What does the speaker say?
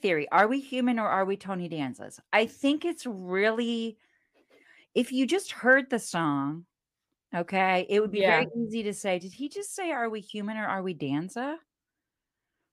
Are we human or are we Tony Danza's? I think it's really, if you just heard the song, okay, it would be yeah. very easy to say, did he just say, are we human or are we Danza?